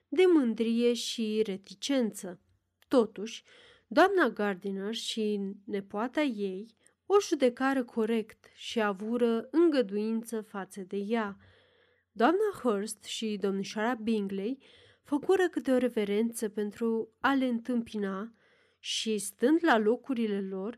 de mândrie și reticență. Totuși, doamna Gardiner și nepoata ei o judecară corect și avură îngăduință față de ea. Doamna Hurst și domnișoara Bingley făcură câte o reverență pentru a le întâmpina și, stând la locurile lor,